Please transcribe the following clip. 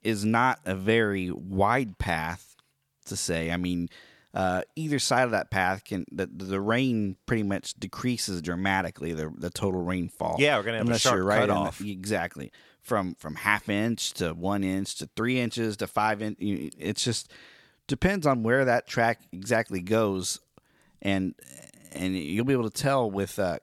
is not a very wide path, to say. I mean, uh, either side of that path, can the, the rain pretty much decreases dramatically. The, the total rainfall. Yeah, we're gonna have a right off exactly from from half inch to one inch to three inches to five inch. It just depends on where that track exactly goes, and and you'll be able to tell with uh